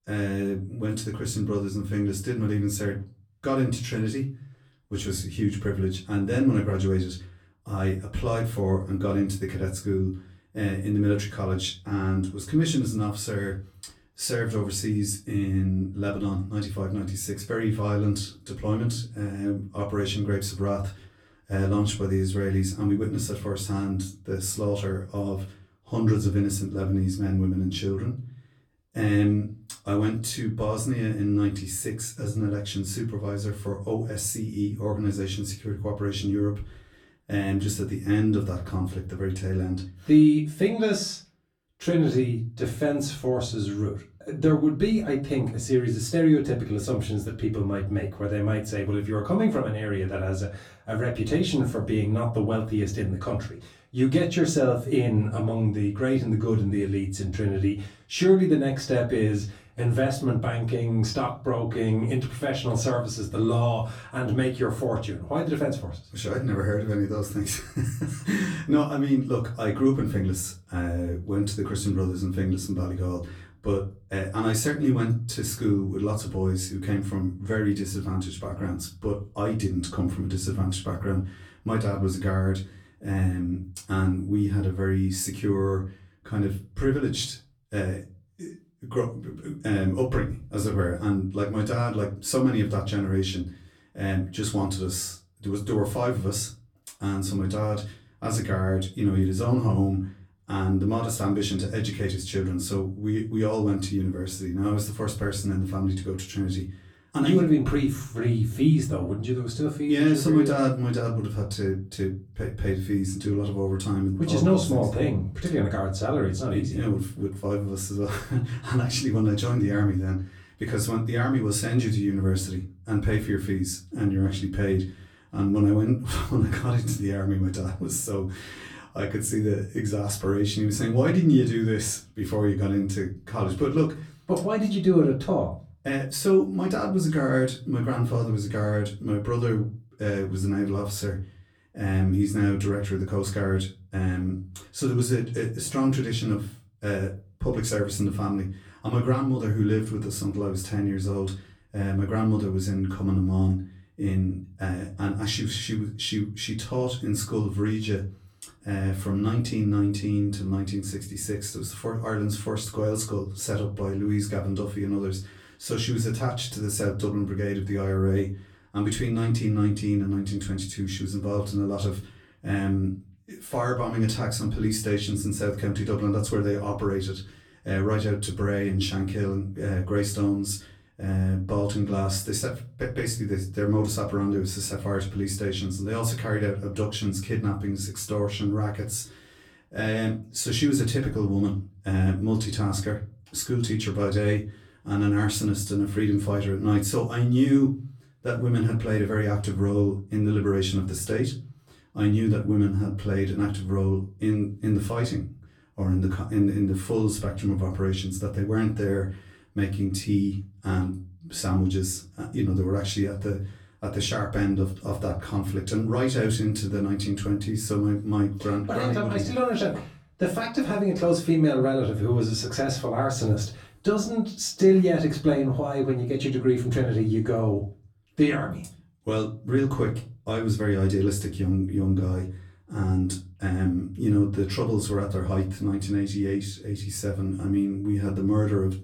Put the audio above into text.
went to the Christian Brothers in Finglas, did my Leaving Cert, got into Trinity, which was a huge privilege. And then when I graduated... I applied for and got into the cadet school uh, in the military college and was commissioned as an officer, served overseas in Lebanon, 95, 96, very violent deployment, um, Operation Grapes of Wrath, uh, launched by the Israelis. And we witnessed at first hand the slaughter of hundreds of innocent Lebanese men, women and children. Um, I went to Bosnia in 96 as an election supervisor for OSCE, Organisation Security Cooperation Europe, um, just at the end of that conflict, the very tail end. The Fingless Trinity Defence Forces route. There would be, I think, a series of stereotypical assumptions that people might make, where they might say, "Well, if you are coming from an area that has a, a reputation for being not the wealthiest in the country, you get yourself in among the great and the good and the elites in Trinity. Surely the next step is investment banking, stockbroking, interprofessional services, the law, and make your fortune." Why the defence forces? For sure, I'd never heard of any of those things. no, I mean, look, I grew up in Finglas. I went to the Christian Brothers in Finglas and Ballygall, but. Uh, and I certainly went to school with lots of boys who came from very disadvantaged backgrounds, but I didn't come from a disadvantaged background. My dad was a guard, um, and we had a very secure, kind of privileged uh, gro- um, upbringing, as it were. And like my dad, like so many of that generation, um, just wanted us. There, was, there were five of us. And so my dad, as a guard, you know, he had his own home. And the modest ambition to educate his children. So we we all went to university. Now I was the first person in the family to go to Trinity. And you I, would have been pre free fees though, wouldn't you? There was still a fee. Yeah, so my dad, my dad would have had to, to pay, pay the fees and do a lot of overtime. And Which is no small things. thing, particularly on a guard salary. It's not it, easy. Yeah, you know, with, with five of us as well. and actually, when I joined the army then, because when the army will send you to university and pay for your fees and you're actually paid. And when I went, when I got into the army, my dad was so I could see the exasperation. He was saying, "Why didn't you do this before you got into college?" But look, but why did you do it at all? Uh, so my dad was a guard. My grandfather was a guard. My brother uh, was a naval officer. Um, he's now director of the coast guard. Um, so there was a, a, a strong tradition of uh, public service in the family. And my grandmother, who lived with us until I was ten years old, uh, my grandmother was in Cumanamon in. Uh, and she she, she she taught in School of Regia uh, from 1919 to 1966. It was the first, Ireland's first gael School, set up by Louise Gavin Duffy and others. So she was attached to the South Dublin Brigade of the IRA. And between 1919 and 1922, she was involved in a lot of um, firebombing attacks on police stations in South County Dublin. That's where they operated, uh, right out to Bray and Shankill and uh, Greystones. Uh, Baltin Glass. They set basically their, their modus operandi was to set fire to police stations, and they also carried out abductions, kidnappings, extortion, rackets. Um, so she was a typical woman, uh, multitasker, a school schoolteacher by day, and an arsonist and a freedom fighter at night. So I knew that women had played a very active role in the liberation of the state. I knew that women had played an active role in, in the fighting, or in the in, in the full spectrum of operations. That they weren't there making tea and sandwiches uh, you know they were actually at the at the sharp end of, of that conflict and right out into the 1920s so my my on, gran- I, I still don't understand the fact of having a close female relative who was a successful arsonist doesn't still yet explain why when you get your degree from Trinity you go the army well real quick I was a very idealistic young young guy and um, you know, the troubles were at their height in 1988, 87. I mean, we had the murder of